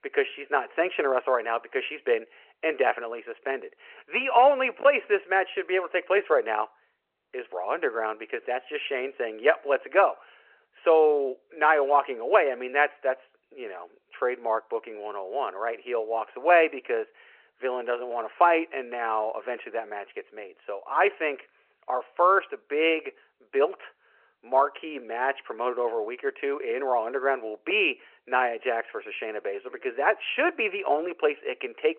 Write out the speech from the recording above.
because she's not sanctioned to wrestle right now because she's been indefinitely suspended. The only place this match should be able to take place right now is Raw Underground because that's just Shane saying, "Yep, let's go." So, Nia walking away, I mean that's that's, you know, trademark booking 101. Right, heel walks away because villain doesn't want to fight and now eventually that match gets made. So, I think our first big built Marquee match promoted over a week or two in Raw Underground will be Nia Jax versus Shayna Baszler because that should be the only place it can